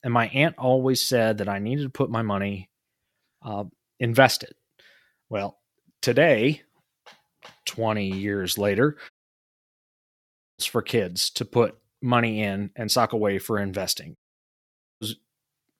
and my aunt always said that I needed to put my money uh, invested. Well, today, 20 years later, vehicles for kids to put money in and sock away for investing, those